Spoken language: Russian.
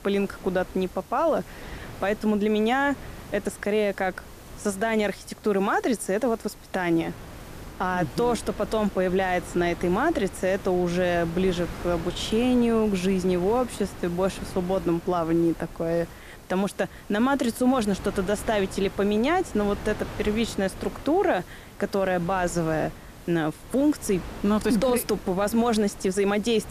пылинка куда-то не попала. Поэтому для меня это скорее как создание архитектуры матрицы, это вот воспитание. А угу. то, что потом появляется на этой матрице, это уже ближе к обучению, к жизни в обществе, больше в свободном плавании такое. Потому что на матрицу можно что-то доставить или поменять, но вот эта первичная структура, которая базовая в функции, к ну, есть... возможности